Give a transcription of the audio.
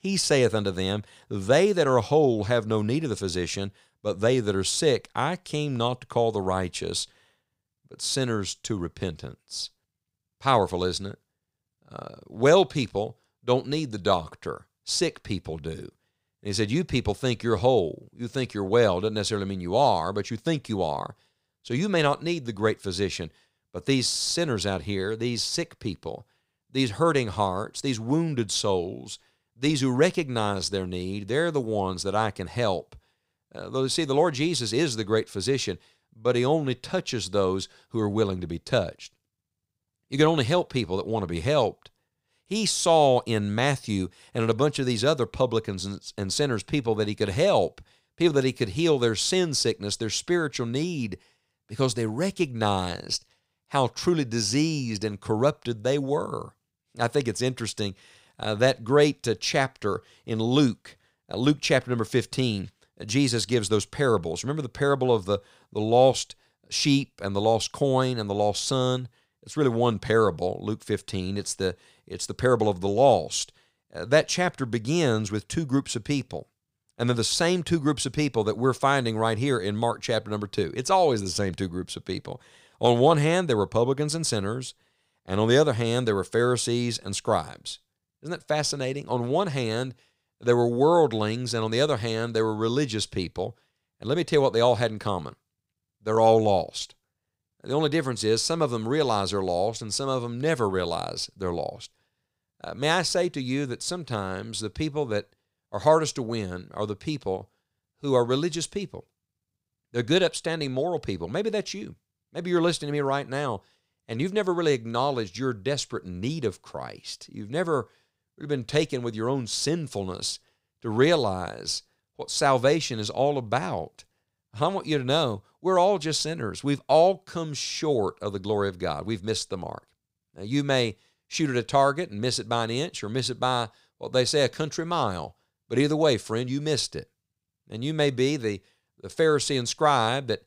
He saith unto them, They that are whole have no need of the physician, but they that are sick, I came not to call the righteous, but sinners to repentance. Powerful, isn't it? Uh, well, people don't need the doctor, sick people do. And he said, You people think you're whole. You think you're well. Doesn't necessarily mean you are, but you think you are. So, you may not need the great physician, but these sinners out here, these sick people, these hurting hearts, these wounded souls, these who recognize their need, they're the ones that I can help. Uh, though you see, the Lord Jesus is the great physician, but He only touches those who are willing to be touched. You can only help people that want to be helped. He saw in Matthew and in a bunch of these other publicans and sinners people that He could help, people that He could heal their sin sickness, their spiritual need because they recognized how truly diseased and corrupted they were i think it's interesting uh, that great uh, chapter in luke uh, luke chapter number 15 uh, jesus gives those parables remember the parable of the, the lost sheep and the lost coin and the lost son it's really one parable luke 15 it's the it's the parable of the lost uh, that chapter begins with two groups of people and they're the same two groups of people that we're finding right here in Mark chapter number two. It's always the same two groups of people. On one hand, there were Republicans and sinners, and on the other hand, there were Pharisees and scribes. Isn't that fascinating? On one hand, there were worldlings, and on the other hand, there were religious people. And let me tell you what they all had in common: they're all lost. The only difference is some of them realize they're lost, and some of them never realize they're lost. Uh, may I say to you that sometimes the people that our hardest to win are the people who are religious people. They're good upstanding moral people. Maybe that's you. Maybe you're listening to me right now, and you've never really acknowledged your desperate need of Christ. You've never really been taken with your own sinfulness to realize what salvation is all about. I want you to know, we're all just sinners. We've all come short of the glory of God. We've missed the mark. Now You may shoot at a target and miss it by an inch or miss it by what they say a country mile. But either way, friend, you missed it. And you may be the, the Pharisee and scribe that